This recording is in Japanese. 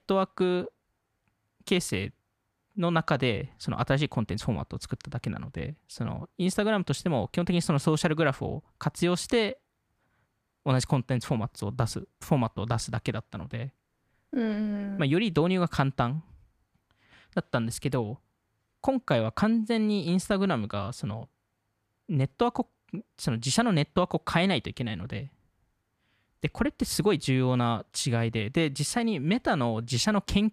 トワーク形成の中でその新しいコンテンツフォーマットを作っただけなのでそのインスタグラムとしても基本的にそのソーシャルグラフを活用して同じコンテンツフォーマットを出す,フォーマットを出すだけだったのでうん、まあ、より導入が簡単だったんですけど今回は完全にインスタグラムがそのネットワークその自社のネットワークを変えないといけないので,でこれってすごい重要な違いで,で実際にメタの自社の研